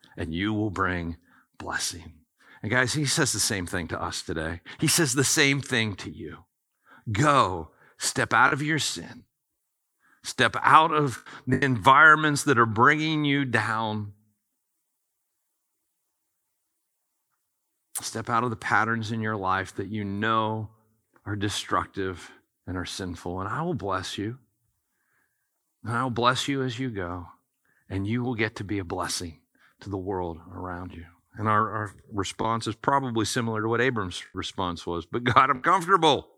And you will bring blessing. And guys, he says the same thing to us today. He says the same thing to you Go, step out of your sin, step out of the environments that are bringing you down, step out of the patterns in your life that you know are destructive and are sinful, and I will bless you. And I will bless you as you go, and you will get to be a blessing to the world around you and our, our response is probably similar to what abrams response was but god i'm comfortable